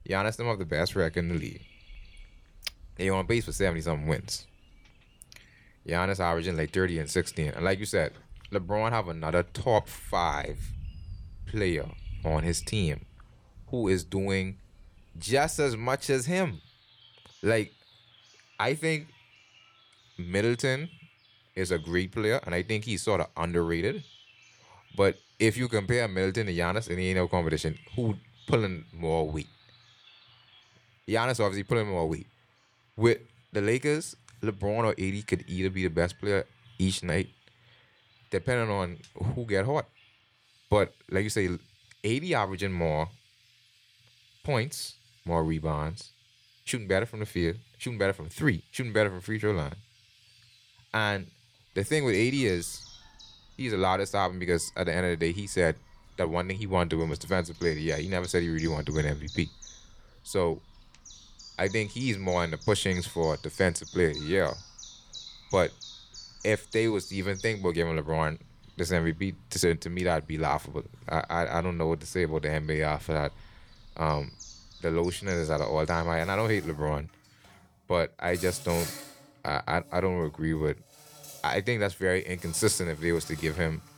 Giannis doesn't have the best record in the league. They on base pace for 70 something wins. Giannis averaging like 30 and 16. And like you said, LeBron have another top five player on his team who is doing just as much as him. Like, I think Middleton is a great player, and I think he's sort of underrated. But if you compare Middleton to Giannis in the ANL competition, who pulling more weight? Giannis obviously putting more weight with the Lakers. LeBron or eighty could either be the best player each night, depending on who get hot. But like you say, eighty averaging more points, more rebounds, shooting better from the field, shooting better from three, shooting better from free throw line. And the thing with eighty is, he's a lot of him because at the end of the day, he said that one thing he wanted to win was defensive player. Yeah, he never said he really wanted to win MVP. So. I think he's more in the pushings for defensive player, yeah. But if they was to even think about giving LeBron this MVP, to to me that'd be laughable. I I don't know what to say about the NBA after that. Um, the lotion is, is at an all time, and I don't hate LeBron, but I just don't. I I don't agree with. I think that's very inconsistent if they was to give him